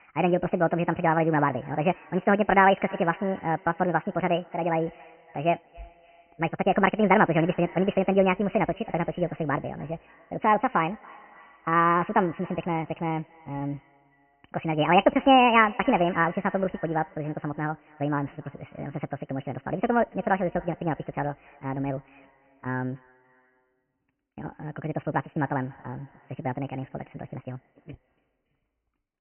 a jeden díl prostě bylo o tom, že tam předělávali dům na barby. Takže oni si to hodně prodávají skrz i ty vlastní uh, platformy, vlastní pořady, které dělají. Takže. Mají v podstatě jako marketing zdarma, protože oni by, stejně, oni by stejně ten díl nějaký museli natočit a tak natočí díl pro Barbie, jo. takže to je docela, docela fajn a jsou tam si myslím pěkné, pěkné um, jako synergie, ale jak to přesně je, já taky nevím a určitě se na to budu chtít podívat, protože mě to samotného zajímá, ale musím se prostě, musím se prostě k tomu ještě nedostal. Kdybyste k tomu něco dalšího zjistil, pěkně napište třeba do, uh, do mailu. Um, jo, Konkrétně ta spolupráce s tím matelem. Um se ještě byla ten nechné skol, taky jsem to ještě nestihl. Mm-hmm.